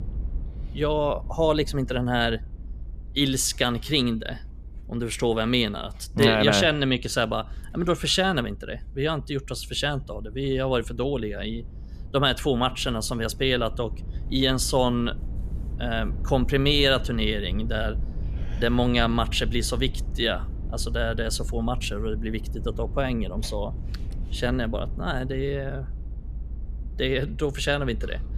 jag har liksom inte den här ilskan kring det. Om du förstår vad jag menar. Att det, nej, jag nej. känner mycket så här bara, ja, men då förtjänar vi inte det. Vi har inte gjort oss förtjänta av det. Vi har varit för dåliga i de här två matcherna som vi har spelat och i en sån eh, komprimerad turnering där, där många matcher blir så viktiga. Alltså där det är så få matcher och det blir viktigt att ta poäng i dem så känner jag bara att nej, det, det, då förtjänar vi inte det.